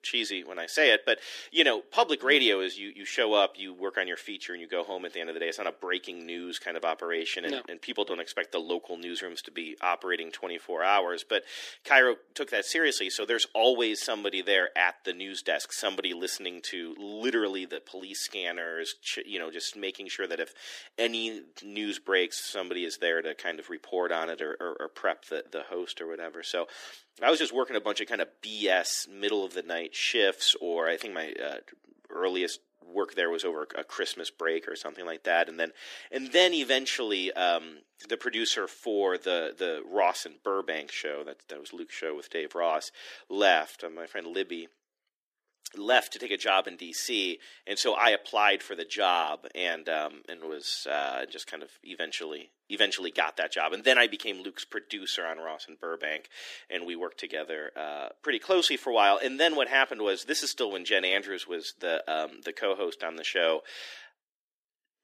cheesy when I say it but you know public radio is you, you show up you work on your feature and you go home at the end of the day it's not a breaking news kind of operation and, no. and people don't expect the local newsrooms to be operating 24 hours but Cairo took that seriously so there's always somebody there at the news desk somebody listening to literally the police scanners ch- you know just making sure that if any news breaks somebody is there to kind of report on it or, or, or prep the, the host or whatever. So I was just working a bunch of kind of BS middle of the night shifts. Or I think my uh, earliest work there was over a Christmas break or something like that. And then and then eventually um, the producer for the the Ross and Burbank show that that was Luke's show with Dave Ross left. Uh, my friend Libby left to take a job in DC and so I applied for the job and um, and was uh, just kind of eventually eventually got that job and then I became Luke's producer on Ross and Burbank and we worked together uh, pretty closely for a while and then what happened was this is still when Jen Andrews was the um, the co-host on the show